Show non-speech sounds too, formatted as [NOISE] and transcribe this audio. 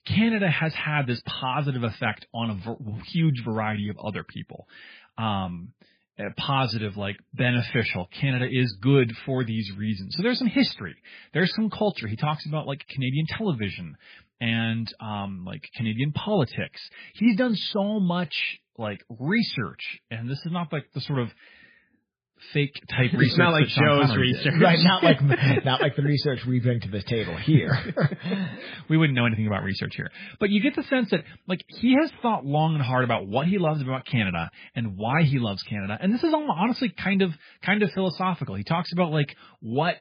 Canada has had this positive effect on a ver- huge variety of other people. Um, positive, like beneficial. Canada is good for these reasons. So there's some history, there's some culture. He talks about like Canadian television and um, like Canadian politics. He's done so much like research, and this is not like the sort of Fake type. Research it's not like, like Joe's Connery research, [LAUGHS] right? Not like, not like the research we bring to the table here. [LAUGHS] we wouldn't know anything about research here. But you get the sense that, like, he has thought long and hard about what he loves about Canada and why he loves Canada. And this is honestly kind of, kind of philosophical. He talks about like what